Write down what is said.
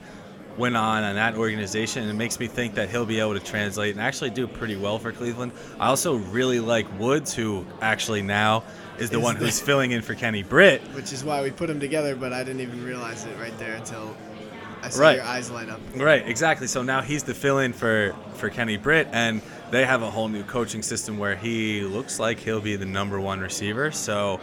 went on in that organization and it makes me think that he'll be able to translate and actually do pretty well for cleveland i also really like woods who actually now is the is one the- who's filling in for kenny britt which is why we put him together but i didn't even realize it right there until i saw right. your eyes light up right exactly so now he's the fill-in for, for kenny britt and they have a whole new coaching system where he looks like he'll be the number one receiver so